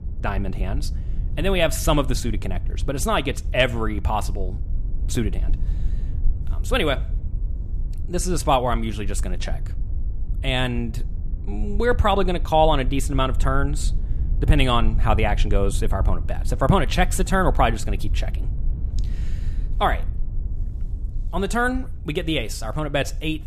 diamond hands and then we have some of the suited connectors but it's not like it's it every possible suited hand um, so anyway this is a spot where i'm usually just going to check and we're probably going to call on a decent amount of turns depending on how the action goes if our opponent bets if our opponent checks the turn we're probably just going to keep checking all right on the turn we get the ace our opponent bets